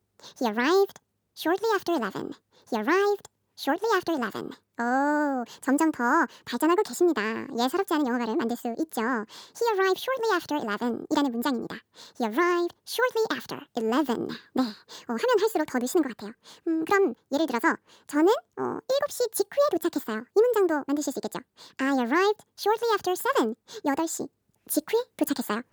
he arrived. shortly after eleven, he arrived. shortly after eleven. 오 oh, 점점 더 발전하고 계십니다. 예사롭지 않은 영어 발음 만들 수 있죠. He arrived shortly after eleven이라는 문장입니다. He arrived shortly after eleven. 네, 어, 하면 할수록 더 느시는 것 같아요. 음 그럼. 예를 들어서, 저는 7시 직후에 도착했어요. 이 문장도 만드실 수 있겠죠. I arrived shortly after 7. 8시 직후에 도착했어요.